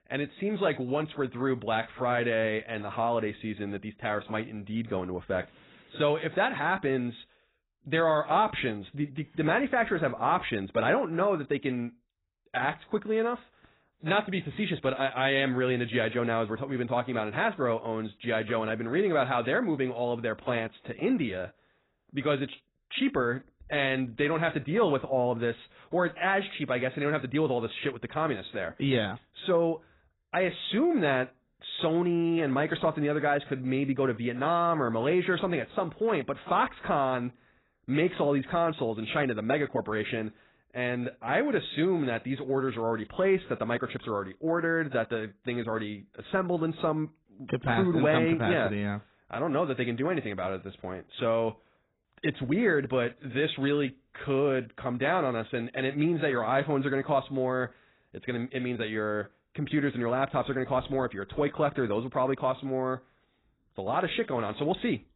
and it seems like once we're through black friday and the holiday season that these tariffs might indeed go into effect so if that happens there are options the, the, the manufacturers have options but i don't know that they can act quickly enough not to be facetious but i, I am really into gi joe now as we're t- we've been talking about and hasbro owns gi joe and i've been reading about how they're moving all of their plants to india because it's cheaper and they don't have to deal with all of this, or it's as cheap, I guess, and they don't have to deal with all this shit with the communists there. Yeah. So I assume that Sony and Microsoft and the other guys could maybe go to Vietnam or Malaysia or something at some point, but Foxconn makes all these consoles in China, the mega corporation. And I would assume that these orders are already placed, that the microchips are already ordered, that the thing is already assembled in some Capac- crude in way. Some capacity, yeah. yeah. I don't know that they can do anything about it at this point. So. It's weird, but this really could come down on us. And, and it means that your iPhones are going to cost more. It's going it means that your computers and your laptops are going to cost more. If you're a toy collector, those will probably cost more. It's a lot of shit going on. So we'll see.